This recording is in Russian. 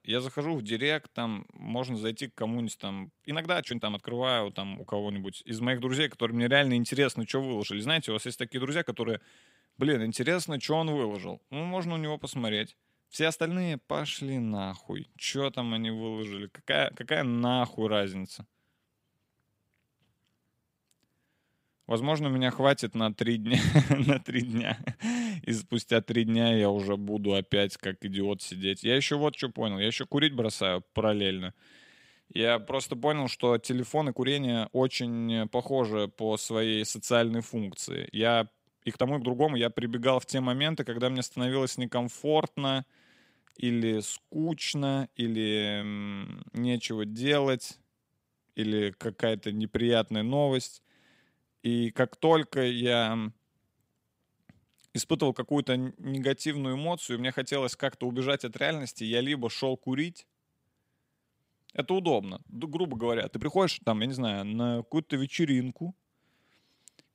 Я захожу в директ, там можно зайти к кому-нибудь там... Иногда что-нибудь там открываю там, у кого-нибудь из моих друзей, которые мне реально интересно, что выложили. Знаете, у вас есть такие друзья, которые, блин, интересно, что он выложил. Ну, можно у него посмотреть. Все остальные пошли нахуй. Чё там они выложили? Какая, какая нахуй разница? Возможно, у меня хватит на три дня. на три дня. и спустя три дня я уже буду опять как идиот сидеть. Я еще вот что понял. Я еще курить бросаю параллельно. Я просто понял, что телефоны курения очень похожи по своей социальной функции. Я и к тому, и к другому я прибегал в те моменты, когда мне становилось некомфортно или скучно, или нечего делать, или какая-то неприятная новость. И как только я испытывал какую-то негативную эмоцию, мне хотелось как-то убежать от реальности, я либо шел курить, это удобно. Да, грубо говоря, ты приходишь там, я не знаю, на какую-то вечеринку,